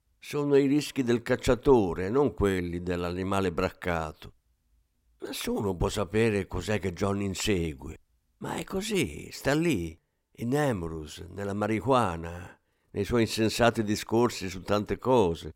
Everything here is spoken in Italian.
sono i rischi del cacciatore, non quelli dell'animale braccato. Nessuno può sapere cos'è che John insegue, ma è così, sta lì, in Emros, nella marijuana, nei suoi insensati discorsi su tante cose,